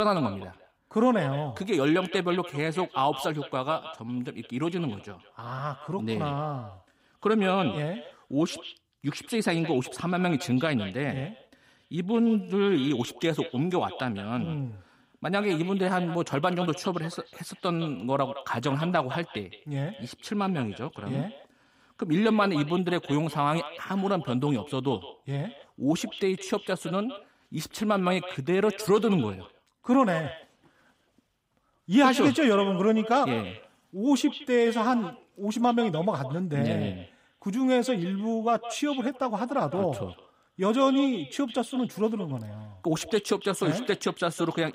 겁니다. 그러네요. 그게 연령대별로 계속 아홉살 효과가 점점 이루어지는 거죠. 아, 그렇구나. 네. 그러면 예. 50 60세 이상 인오5 4만 명이 증가했는데 예? 이분들 이 50대에서 옮겨왔다면 음. 만약에 이분들 한뭐 절반 정도 취업을 했었, 했었던 거라고 가정을 한다고 할때 예? 27만 명이죠. 그러면 그럼. 예? 그럼 1년 만에 이분들의 고용 상황이 아무런 변동이 없어도 예. 50대의 취업자 수는 27만 명이 그대로 줄어드는 거예요. 그러네. 이해하시겠죠 그렇죠. 여러분? 그러니까 예. 50대에서 한 50만 명이 넘어갔는데 네. 그 중에서 일부가 취업을 했다고 하더라도 그렇죠. 여전히 취업자 수는 줄어드는 거네요. 그 50대 취업자 수, 네? 20대 취업자 수로 그냥